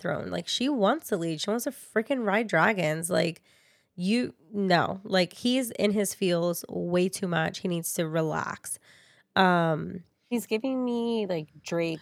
like she wants to lead she wants to freaking ride dragons like you know like he's in his feels way too much he needs to relax um he's giving me like